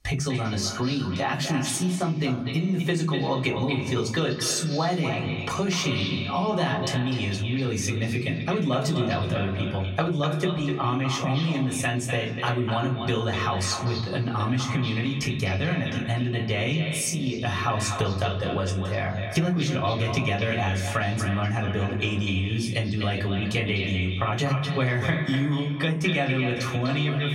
pixels on a screen. To actually see something in the physical world get moved feels good. Sweating, pushing, all that to me is really significant. I would love to do that with other people. I would love to be Amish only in the sense that I would want to build a house with an Amish community together. And at the end of the day, see a house built up that wasn't there. I feel like we should all get together as friends and learn how to build ADUs and do like a weekend ADU project where you get together with twenty of your